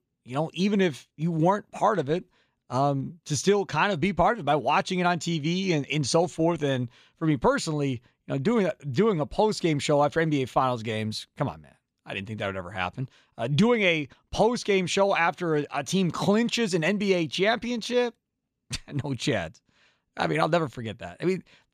you know even if you weren't part of it um to still kind of be part of it by watching it on tv and and so forth and for me personally you know doing a doing a post game show after nba finals games come on man i didn't think that would ever happen uh doing a post game show after a, a team clinches an nba championship no chance i mean i'll never forget that i mean